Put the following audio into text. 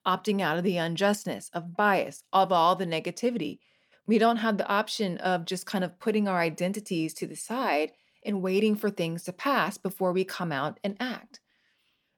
opting out of the unjustness, of bias, of all the negativity. We don't have the option of just kind of putting our identities to the side and waiting for things to pass before we come out and act.